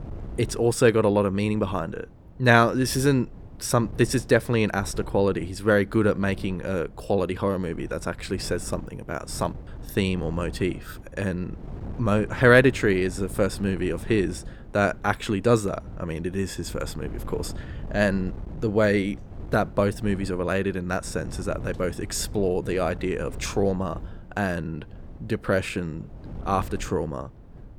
it's also got a lot of meaning behind it. Now, this isn't some, this is definitely an Aster quality. He's very good at making a quality horror movie that actually says something about some theme or motif. And Hereditary is the first movie of his that actually does that. I mean, it is his first movie, of course. And the way that both movies are related in that sense is that they both explore the idea of trauma and depression. After trauma,